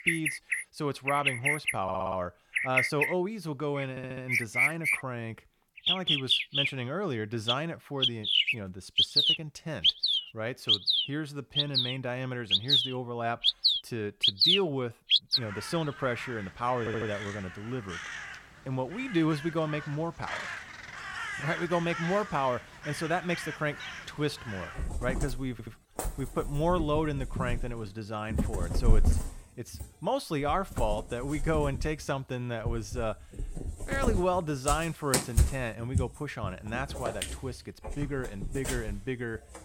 so it's robbing horsepower uh, so oes will go in and design a crank kind of like he was mentioning earlier design it for the you know the specific intent right so here's the pin and main diameters and here's the overlap to to deal with you know the cylinder pressure and the power that we're going to deliver and what we do is we go and make more power Right, we go make more power, and so that makes the crank twist more, right? Because we've we've put more load in the crank than it was designed for, and so it's it's mostly our fault that we go and take something that was uh, fairly well designed for its intent, and we go push on it, and that's why that twist gets bigger and bigger and bigger,